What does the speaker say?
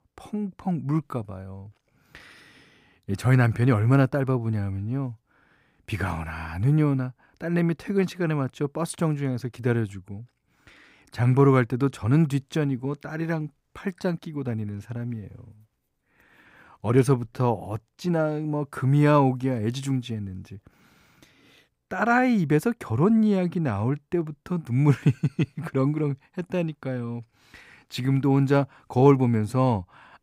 펑펑 울까봐요 저희 남편이 얼마나 딸 바보냐 하면요. 비가 오나 눈이 오나 딸내미 퇴근 시간에 맞춰 버스정류장에서 기다려주고, 장 보러 갈 때도 저는 뒷전이고 딸이랑 팔짱 끼고 다니는 사람이에요. 어려서부터 어찌나 뭐 금이야 오기야 애지중지했는지. 딸아이 입에서 결혼 이야기 나올 때부터 눈물이 그렁그렁했다니까요. 지금도 혼자 거울 보면서